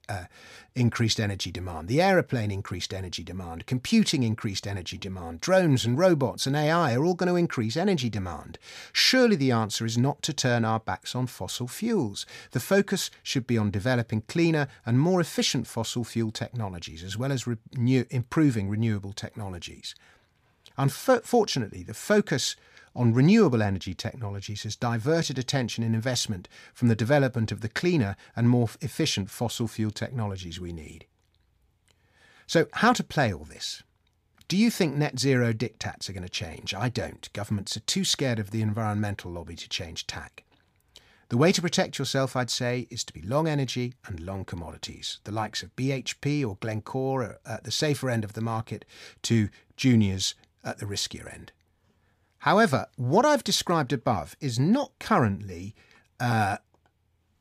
uh, increased energy demand, the aeroplane increased energy demand, computing increased energy demand, drones and robots and AI are all going to increase energy demand. Surely the answer is not to turn our backs on fossil fuels. The focus should be on developing cleaner and more efficient fossil fuel technologies as well as renew- improving renewable technologies. Unfortunately, for- the focus on renewable energy technologies has diverted attention and investment from the development of the cleaner and more f- efficient fossil fuel technologies we need. so how to play all this do you think net zero diktats are going to change i don't governments are too scared of the environmental lobby to change tack the way to protect yourself i'd say is to be long energy and long commodities the likes of bhp or glencore are at the safer end of the market to juniors at the riskier end. However, what I've described above is not currently uh,